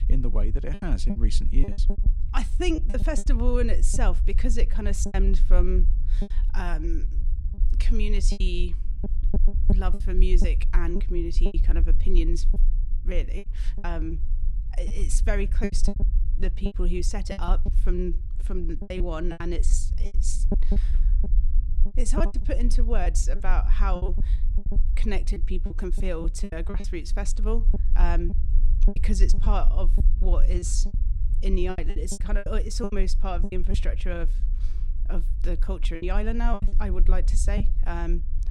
in the way that it has in recent years. I think the festival in itself, because it kind of stemmed from. Um, community love for music and community kind of opinions, really. Um, it's very close to the people who set it up from, from day one, and it's it's it's hard to put into words about how connected people can feel to a grassroots festival, um, because it's part of what is in the island. It's kind of it's almost part of the infrastructure of of the culture in the island now I, th- I would like to say um